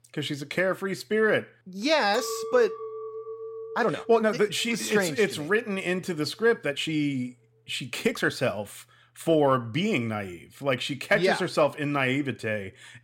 because she's a carefree spirit yes but i don't know well no she's it's, strange it's, it's, it's written into the script that she she kicks herself for being naive like she catches yeah. herself in naivete